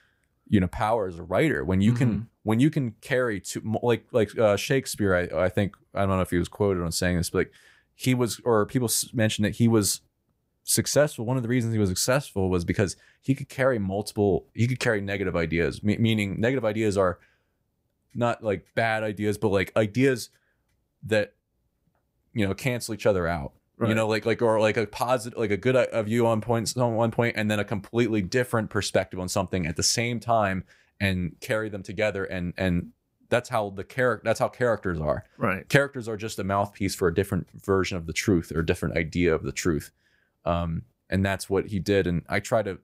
you know, power as a writer when you can mm-hmm. when you can carry to like like uh Shakespeare. I, I think I don't know if he was quoted on saying this, but like he was or people s- mentioned that he was successful. One of the reasons he was successful was because he could carry multiple. He could carry negative ideas, M- meaning negative ideas are not like bad ideas, but like ideas that you know cancel each other out. Right. You know, like like or like a positive, like a good view on points on one point, and then a completely different perspective on something at the same time, and carry them together, and and that's how the character, that's how characters are. Right, characters are just a mouthpiece for a different version of the truth or a different idea of the truth, um, and that's what he did. And I try to